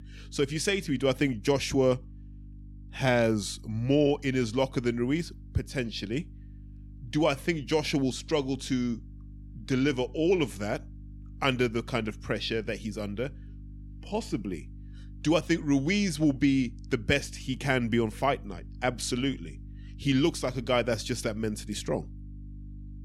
So if you say to me, do I think Joshua has more in his locker than Ruiz? Potentially. Do I think Joshua will struggle to deliver all of that? Under the kind of pressure that he's under, possibly, do I think Ruiz will be the best he can be on Fight Night? Absolutely, he looks like a guy that's just that mentally strong.